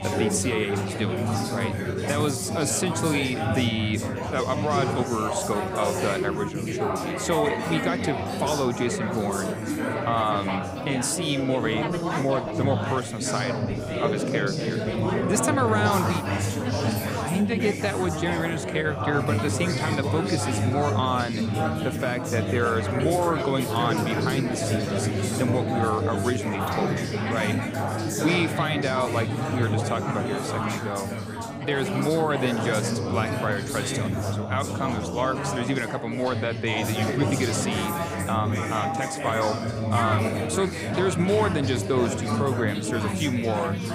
that the CIA was doing, right? That was essentially the. A broad over scope of the original trilogy, so we got to follow Jason Bourne um, and see more of a more the more personal side of his character. This time around, we kind of get that with Jeremy Renner's character, but at the same time, the focus is more on the fact that there is more going on behind the scenes than what we were originally told. Right? We find out, like we were just talking about here a second ago. There's more than just Blackbriar Treadstone. There's also Outcome. There's Larks. There's even a couple more that they that you briefly get to see um, on a text file. Um, so there's more than just those two programs. There's a few more